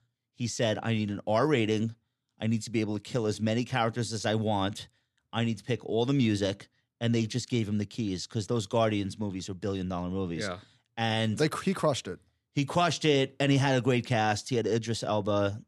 He said, "I need an R rating. I need to be able to kill as many characters as I want. I need to pick all the music." And they just gave him the keys because those Guardians movies are billion dollar movies. Yeah, and they, he crushed it. He crushed it and he had a great cast. He had Idris Elba